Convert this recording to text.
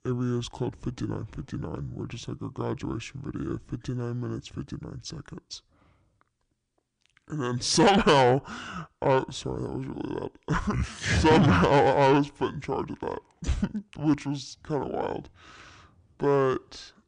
every year it's called fifty nine fifty nine which is like a graduation video fifty nine minutes fifty nine seconds and then somehow i sorry that was really bad somehow i was put in charge of that which was kind of wild but